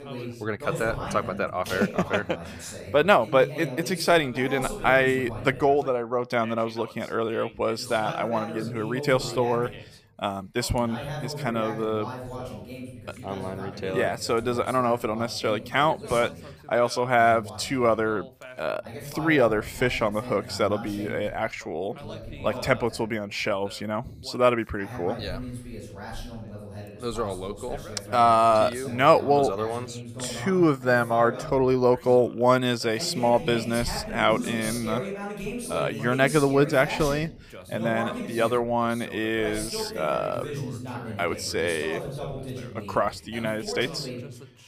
We're gonna cut that. Let's talk about that off air. Off air. but no. But it, it's exciting, dude. And I, the goal that I wrote down that I was looking at earlier was that I wanted to get into a retail store. Um, this one is kind of a, a online retailer. Yeah. So it does I don't know if it'll necessarily count, but I also have two other, uh, three other fish on the hooks so that'll be actual mm-hmm. like templates will be on shelves. You know, so that'll be pretty cool. Yeah. Those are all local. Uh, to you? No, well, Those other ones? two of them are totally local. One is a small business out in uh, your neck of the woods, actually, and then the other one is, uh, I would say, across the United States.